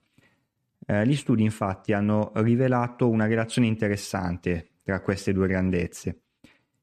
Eh, gli studi infatti hanno rivelato una relazione interessante tra queste due grandezze.